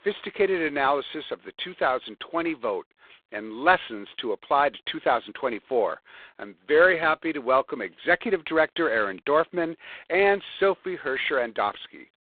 analysis of the 2020 vote and lessons to apply to 2024, I'm very happy to welcome Executive Director Aaron Dorfman and Sophie Herscher Andofsky,